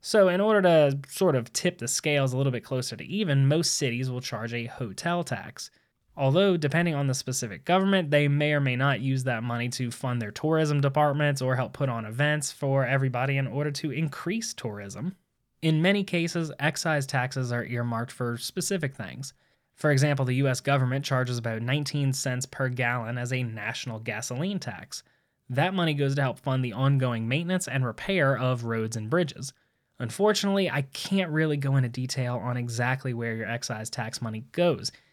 So, in order to sort of tip the scales a little bit closer to even, most cities will charge a hotel tax. Although, depending on the specific government, they may or may not use that money to fund their tourism departments or help put on events for everybody in order to increase tourism. In many cases, excise taxes are earmarked for specific things. For example, the US government charges about 19 cents per gallon as a national gasoline tax. That money goes to help fund the ongoing maintenance and repair of roads and bridges. Unfortunately, I can't really go into detail on exactly where your excise tax money goes,